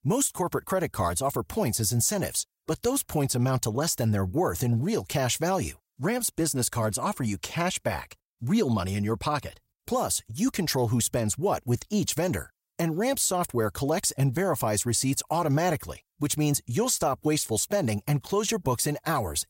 Most corporate credit cards offer points as incentives, but those points amount to less than they're worth in real cash value. RAMP's business cards offer you cash back, real money in your pocket. Plus, you control who spends what with each vendor. And RAMP software collects and verifies receipts automatically, which means you'll stop wasteful spending and close your books in hours